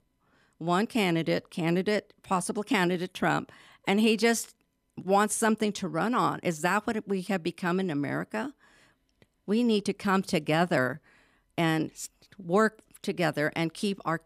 one candidate, candidate, possible candidate Trump, and he just wants something to run on. Is that what we have become in America? We need to come together and work together and keep our